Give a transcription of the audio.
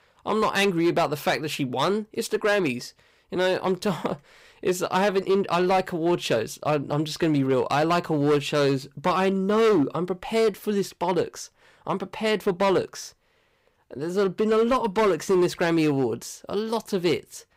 I'm not angry about the fact that she won. It's the Grammys, you know. I'm. T- It's, I haven't I like award shows. I, I'm just gonna be real. I like award shows, but I know I'm prepared for this bollocks. I'm prepared for bollocks. There's been a lot of bollocks in this Grammy Awards. A lot of it. Uh,